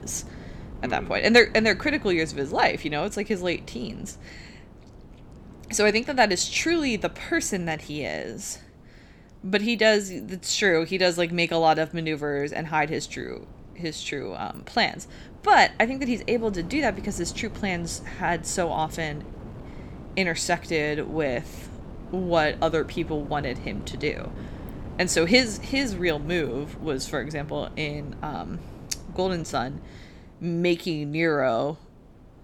at mm-hmm. that point and they're and they're critical years of his life you know it's like his late teens so I think that that is truly the person that he is, but he does. It's true he does like make a lot of maneuvers and hide his true his true um, plans. But I think that he's able to do that because his true plans had so often intersected with what other people wanted him to do, and so his his real move was, for example, in um, Golden Sun, making Nero.